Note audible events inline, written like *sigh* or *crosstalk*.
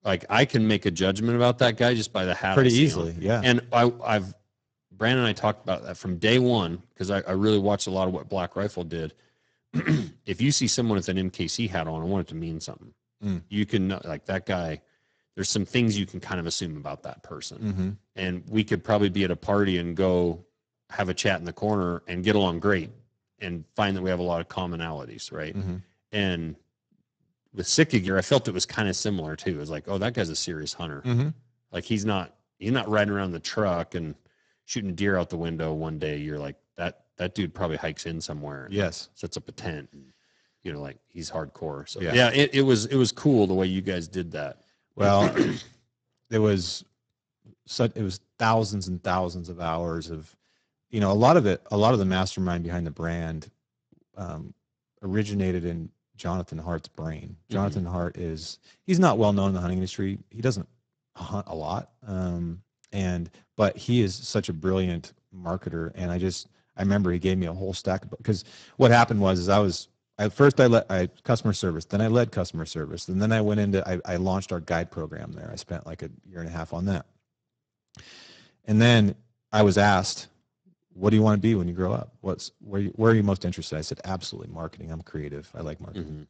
like I can make a judgment about that guy just by the hat. Pretty I easily, see on him. yeah. And I I've brandon and i talked about that from day one because I, I really watched a lot of what black rifle did *clears throat* if you see someone with an mkc hat on i want it to mean something mm. you can know like that guy there's some things you can kind of assume about that person mm-hmm. and we could probably be at a party and go have a chat in the corner and get along great and find that we have a lot of commonalities right mm-hmm. and with sick gear i felt it was kind of similar too it was like oh that guy's a serious hunter mm-hmm. like he's not he's not riding around the truck and Shooting a deer out the window one day, you're like that. That dude probably hikes in somewhere. Yes, sets so up a tent. You know, like he's hardcore. So yeah, yeah it, it was it was cool the way you guys did that. Well, *laughs* it was such it was thousands and thousands of hours of, you know, a lot of it. A lot of the mastermind behind the brand um originated in Jonathan Hart's brain. Jonathan mm-hmm. Hart is he's not well known in the hunting industry. He doesn't hunt a lot. um and, but he is such a brilliant marketer. And I just, I remember he gave me a whole stack of books. Cause what happened was, is I was, at first I let, I customer service, then I led customer service, and then I went into, I, I launched our guide program there. I spent like a year and a half on that. And then I was asked, what do you want to be when you grow up? What's, where are, you, where are you most interested? I said, absolutely marketing. I'm creative. I like marketing.